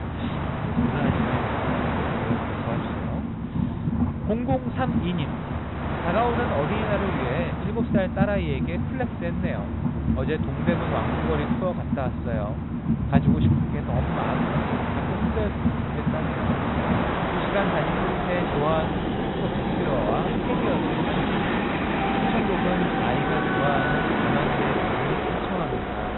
야, 이거 곤란한 시간이 될것 같은데, 여러분들 도와주세요. 0032님, 다가오는 어린이날을 위해 7살 딸아이에게 플렉스 했네요. 어제 동대문 왕구거리 투어 갔다 왔어요. 가지고 싶은 게 너무 많은지 다 공짜였으면 좋겠다네요. 두 시간 다닌 끝에 좋아하는 캐릭터 피규어와 캐리어를 샀답니다. 신청곡은 아이가 좋아하는 밤하늘의 별을 신청합니다.